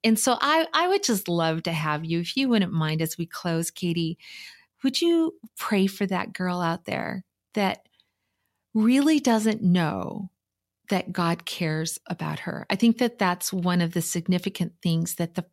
and so i i would just love to have you if you wouldn't mind as we close katie would you pray for that girl out there that really doesn't know that god cares about her i think that that's one of the significant things that the